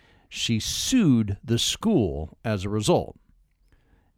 She sued the school as a result.